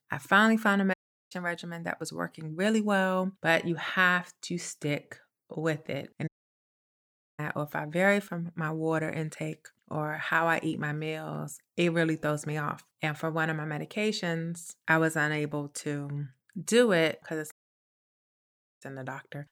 i finally found a medication regimen that was working really well but you have to stick with it and that or if i vary from my water intake or how I eat my meals, it really throws me off. And for one of my medications, I was unable to do it because of some insurance and the doctor.